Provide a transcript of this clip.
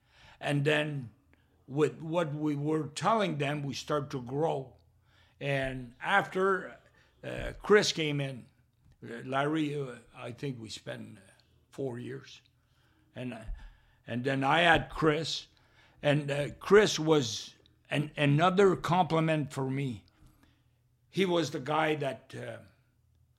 and then with what we were telling them we started to grow and after uh, chris came in larry uh, i think we spent uh, four years and uh, and then I had Chris and uh, Chris was an, another compliment for me he was the guy that